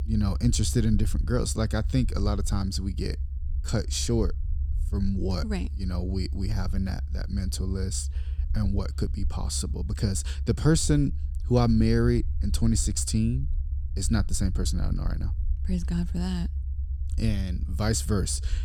you know, interested in different girls. Like I think a lot of times we get cut short from what right. you know we, we have in that that mental list and what could be possible. Because the person who I married in 2016 is not the same person that I know right now. Praise God for that and vice versa